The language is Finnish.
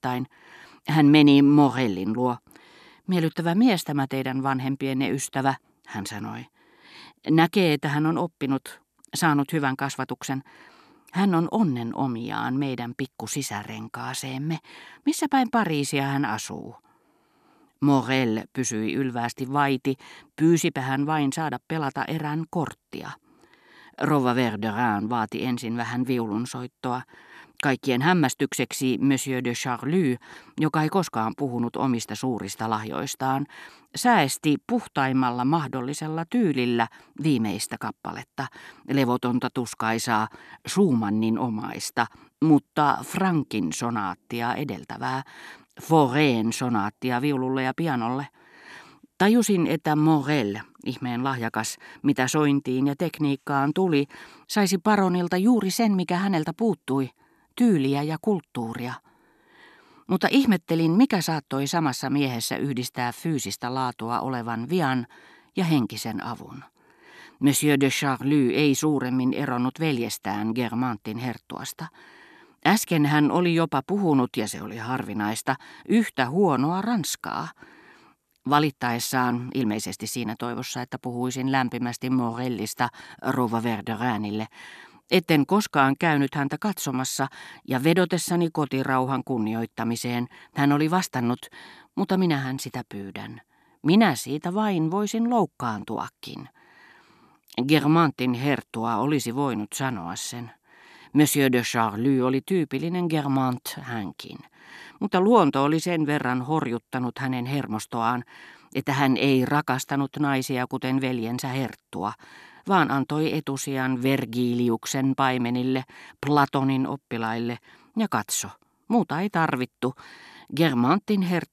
Hän meni Morellin luo. Miellyttävä mies tämä teidän vanhempienne ystävä, hän sanoi. Näkee, että hän on oppinut, saanut hyvän kasvatuksen. Hän on onnen omiaan meidän pikku sisärenkaaseemme. Missä päin Pariisia hän asuu? Morel pysyi ylvästi vaiti, pyysipä hän vain saada pelata erään korttia. Rova Verderaan vaati ensin vähän viulunsoittoa. Kaikkien hämmästykseksi Monsieur de Charlie, joka ei koskaan puhunut omista suurista lahjoistaan, säästi puhtaimmalla mahdollisella tyylillä viimeistä kappaletta, levotonta tuskaisaa Schumannin omaista, mutta Frankin sonaattia edeltävää, Foren sonaattia viululle ja pianolle. Tajusin, että Morel, ihmeen lahjakas, mitä sointiin ja tekniikkaan tuli, saisi Baronilta juuri sen, mikä häneltä puuttui tyyliä ja kulttuuria. Mutta ihmettelin, mikä saattoi samassa miehessä yhdistää fyysistä laatua olevan vian ja henkisen avun. Monsieur de Charlie ei suuremmin eronnut veljestään Germantin herttuasta. Äsken hän oli jopa puhunut, ja se oli harvinaista, yhtä huonoa ranskaa. Valittaessaan, ilmeisesti siinä toivossa, että puhuisin lämpimästi Morellista Rouva Verderäänille. Etten koskaan käynyt häntä katsomassa, ja vedotessani kotirauhan kunnioittamiseen hän oli vastannut, mutta minähän sitä pyydän. Minä siitä vain voisin loukkaantuakin. Germantin herttua olisi voinut sanoa sen. Monsieur de Charlie oli tyypillinen Germant hänkin, mutta luonto oli sen verran horjuttanut hänen hermostoaan että hän ei rakastanut naisia kuten veljensä Herttua, vaan antoi etusian Vergiliuksen paimenille, Platonin oppilaille ja katso. Muuta ei tarvittu. Germantin